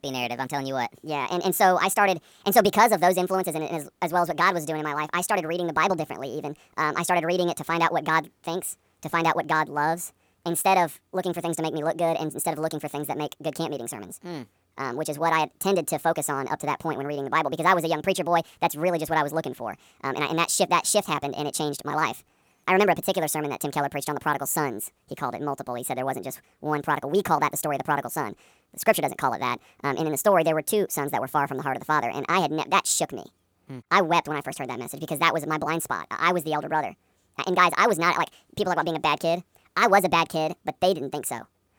narrative i'm telling you what yeah and, and so i started and so because of those influences and as, as well as what god was doing in my life i started reading the bible differently even um, i started reading it to find out what god thinks to find out what god loves instead of looking for things to make me look good and instead of looking for things that make good camp meeting sermons hmm. Um, which is what I had tended to focus on up to that point when reading the Bible, because I was a young preacher boy. That's really just what I was looking for, um, and, I, and that shift that shift happened and it changed my life. I remember a particular sermon that Tim Keller preached on the prodigal sons. He called it multiple. He said there wasn't just one prodigal. We call that the story of the prodigal son. The scripture doesn't call it that. Um, and in the story, there were two sons that were far from the heart of the father, and I had ne- that shook me. I wept when I first heard that message because that was my blind spot. I was the elder brother. And guys, I was not like people talk about being a bad kid. I was a bad kid, but they didn't think so.